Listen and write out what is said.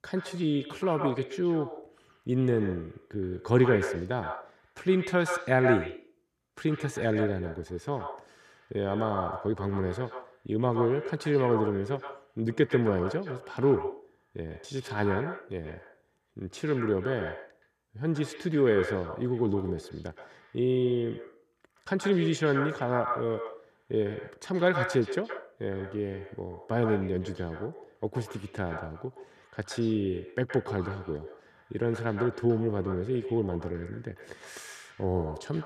칸츄리 클럽이 이렇게 쭉 있는 그 거리가 있습니다. 프린터스 엘리 프린터스 엘리라는 곳에서 예, 아마 거기 방문해서 이 음악을 칸츄리 음악을 들으면서 느꼈던 모양이죠. 그래서 바로 예, 74년 예, 7월 무렵에. 현지 스튜디오에서 이 곡을 녹음했습니다. 이칸츄리 뮤지션이 어, 예, 참가를 같이 했죠. 예, 여기 뭐 바이올린 연주도 하고, 어쿠스틱 기타도 하고, 같이 백보컬도 하고요. 이런 사람들의 도움을 받으면서 이 곡을 만들어냈는데, 오, 참